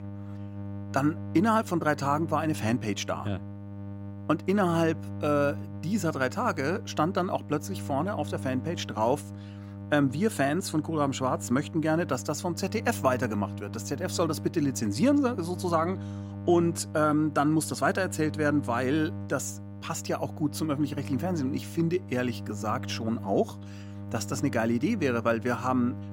Dann innerhalb von drei Tagen war eine Fanpage da. Ja. Und innerhalb äh, dieser drei Tage stand dann auch plötzlich vorne auf der Fanpage drauf: ähm, Wir Fans von am Schwarz möchten gerne, dass das vom ZDF weitergemacht wird. Das ZDF soll das bitte lizenzieren, sozusagen, und ähm, dann muss das weitererzählt werden, weil das passt ja auch gut zum öffentlich-rechtlichen Fernsehen und ich finde ehrlich gesagt schon auch, dass das eine geile Idee wäre, weil wir haben